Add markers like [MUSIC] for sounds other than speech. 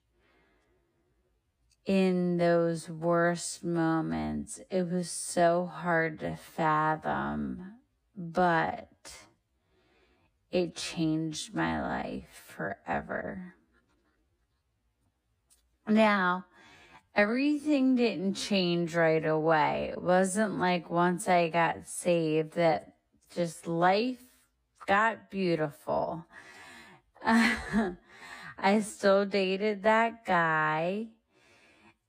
in those worst moments. It was so hard to fathom, but it changed my life forever. Now, everything didn't change right away. It wasn't like once I got saved that just life got beautiful. [LAUGHS] I still dated that guy